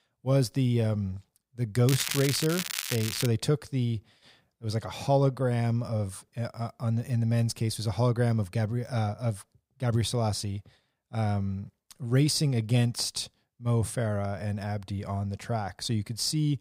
was the um, the ghost racer. They so they took the. It was like a hologram of, uh, on the, in the men's case, it was a hologram of, Gabri, uh, of Gabriel Selassie um, racing against Mo Farah and Abdi on the track. So you could see